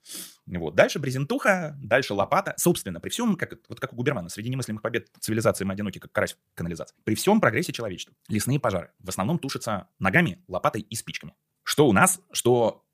Вот. Дальше брезентуха, дальше лопата. Собственно, при всем, как, вот как у Губермана, среди немыслимых побед цивилизации мы одиноки, как карась в канализации. При всем прогрессе человечества лесные пожары в основном тушатся ногами, лопатой и спичками. Что у нас, что